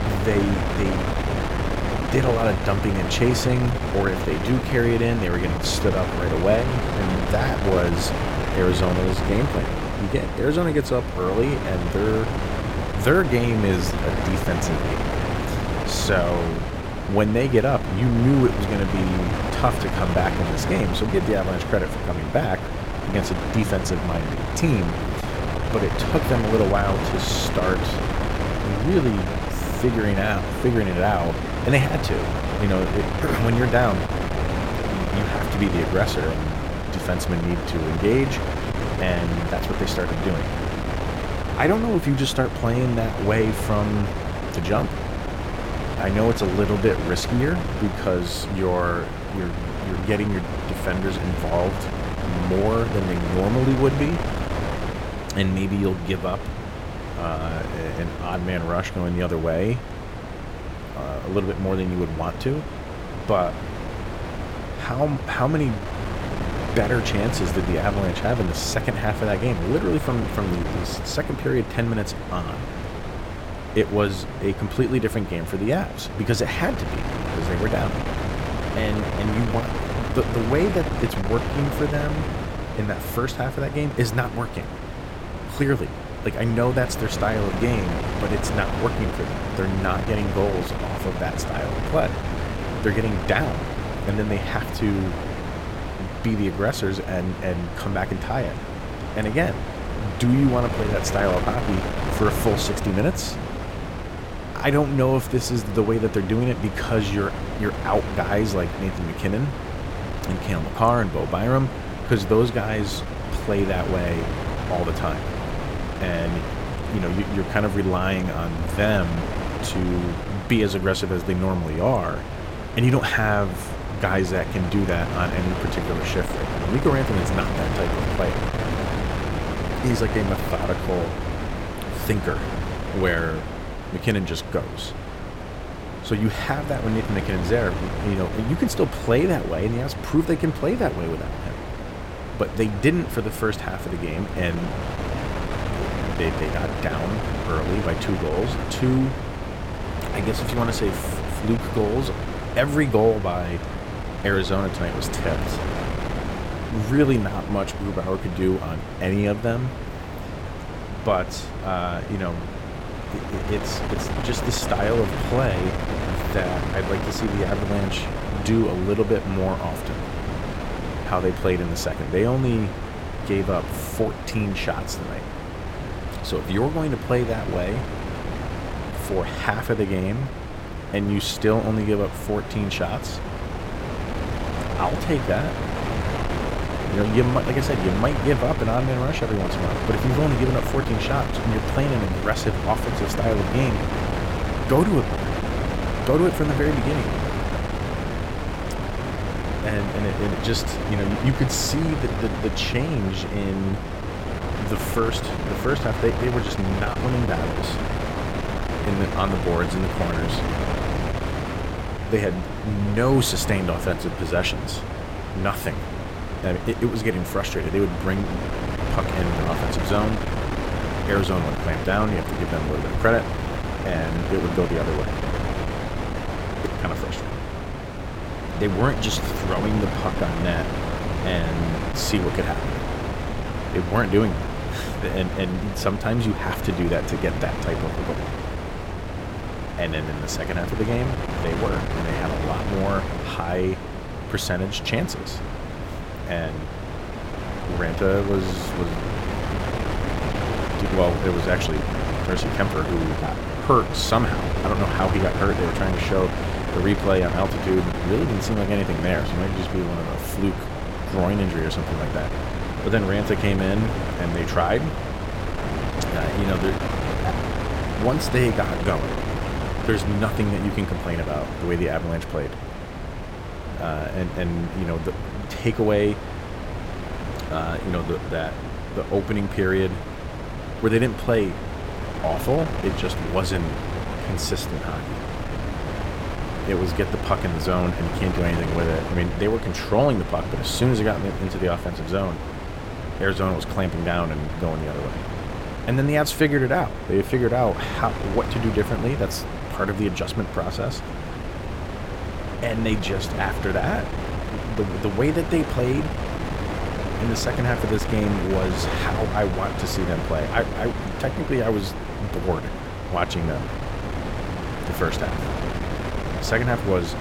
they they did a lot of dumping and chasing or if they do carry it in they were getting stood up right away and that was Arizona's game plan. You get Arizona gets up early and their their game is a defensive game. So when they get up, you knew it was going to be tough to come back in this game. So give the Avalanche credit for coming back against a defensive-minded team, but it took them a little while to start really figuring out figuring it out and they had to you know it, when you're down you have to be the aggressor and defensemen need to engage and that's what they started doing i don't know if you just start playing that way from the jump i know it's a little bit riskier because you're you're you're getting your defenders involved more than they normally would be and maybe you'll give up uh, an odd man rush going the other way, uh, a little bit more than you would want to. But how how many better chances did the Avalanche have in the second half of that game? Literally from from the, the second period, ten minutes on, it was a completely different game for the Avs because it had to be because they were down. And and you want the the way that it's working for them in that first half of that game is not working clearly. Like I know that's their style of game, but it's not working for them. They're not getting goals off of that style of play. They're getting down. And then they have to be the aggressors and and come back and tie it. And again, do you want to play that style of hockey for a full 60 minutes? I don't know if this is the way that they're doing it because you're you're out guys like Nathan McKinnon and Kale McCarr and Bo Byram, because those guys play that way all the time and, you know, you're kind of relying on them to be as aggressive as they normally are, and you don't have guys that can do that on any particular shift right now. Mika Rantanen's not that type of player. He's like a methodical thinker where McKinnon just goes. So you have that when Nathan McKinnon's there, you know, and you can still play that way, and he has prove they can play that way without him. But they didn't for the first half of the game, and... It, they they got down early by two goals. Two, I guess if you want to say fluke goals, every goal by Arizona tonight was tipped. Really, not much Grubauer could do on any of them. But uh, you know, it, it's it's just the style of play that I'd like to see the Avalanche do a little bit more often. How they played in the second, they only gave up fourteen shots tonight. So if you're going to play that way for half of the game and you still only give up 14 shots, I'll take that. You know, you might like I said, you might give up an odd man rush every once in a while. But if you've only given up 14 shots and you're playing an aggressive offensive style of game, go to it more. Go to it from the very beginning. And and it and it just, you know, you could see that the, the change in the first the first half they they were just not winning battles in the, on the boards, in the corners. They had no sustained offensive possessions, nothing. I mean, it, it was getting frustrated. They would bring Puck in their offensive zone. Arizona would clamp down. you have to give them a little bit of credit, and it would go the other way. It's kind of frustrating. They weren't just throwing the puck on net and see what could happen they weren't doing that and and sometimes you have to do that to get that type of a goal and then in the second half of the game they were and they had a lot more high percentage chances and ranta was was well it was actually darcy kempfer who got hurt somehow i don't know how he got hurt they were trying to show the replay on altitude really didn't seem like anything there so it might just be one of the fluke groin injury or something like that but then Ranta came in, and they tried. Uh, you know, at, once they got going, there's nothing that you can complain about the way the Avalanche played. Uh, and and you know the takeaway, uh, you know the, that the opening period where they didn't play awful, it just wasn't consistent hockey. It was get the puck in the zone, and you can't do anything with it. I mean, they were controlling the puck, but as soon as it got into the offensive zone. Arizona was clamping down and going the other way. And then the ads figured it out. They figured out how what to do differently. That's part of the adjustment process. And they just after that, the the way that they played in the second half of this game was how I want to see them play. I, I technically I was bored watching them the first half. The second half was